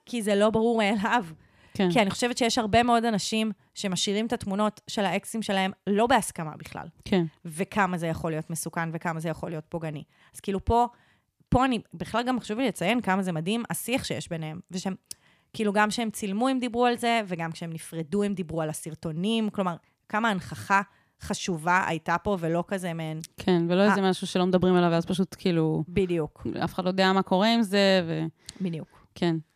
כי זה לא ברור מאליו. כן. כי אני חושבת שיש הרבה מאוד אנשים שמשאירים את התמונות של האקסים שלהם לא בהסכמה בכלל. כן. וכמה זה יכול להיות מסוכן, וכמה זה יכול להיות פוגעני. אז כאילו פה, פה אני בכלל גם חשוב לי לציין כמה זה מדהים, השיח שיש ביניהם. ושהם, כאילו גם כשהם צילמו, הם דיברו על זה, וגם כשהם נפרדו, הם דיברו על הסרטונים. כלומר, כמה ההנכחה חשובה הייתה פה, ולא כזה מהן... כן, ולא איזה משהו שלא מדברים עליו, ואז פשוט כאילו... בדיוק. אף אחד לא יודע מה קורה עם זה, ו... בדיוק. כן.